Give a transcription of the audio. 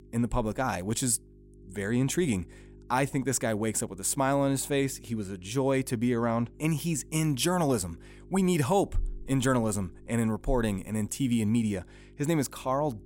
in the public eye, which is very intriguing. I think this guy wakes up with a smile on his face. He was a joy to be around, and he's in journalism. We need hope in journalism and in reporting and in TV and media. His name is Carl